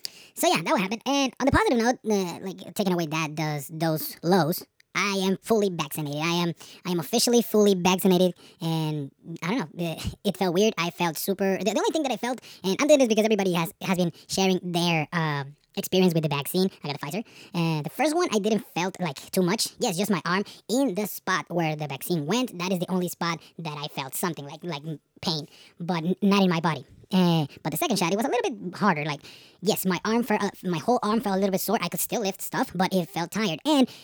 so yeah that will happen and on the positive note uh, like taking away that does those lows i am fully vaccinated i am i am officially fully vaccinated and i don't know it, it felt weird i felt super the, the only thing that i felt and i'm doing this because everybody has has been sharing their um uh, experience with the vaccine I got the Pfizer and uh, the first one I didn't felt like too much yes just my arm in the spot where the vaccine went that is the only spot that I felt something like like pain but n- not in my body uh, but the second shot it was a little bit harder like yes my arm for uh, my whole arm felt a little bit sore I could still lift stuff but it felt tired and